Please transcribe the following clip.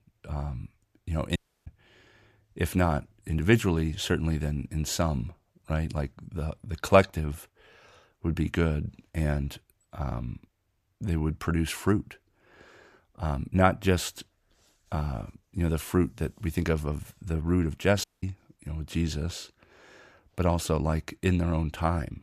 Um, you know in if not individually, certainly then in some right like the the collective would be good, and um, they would produce fruit, um, not just uh, you know the fruit that we think of of the root of Jesse, you know with Jesus, but also like in their own time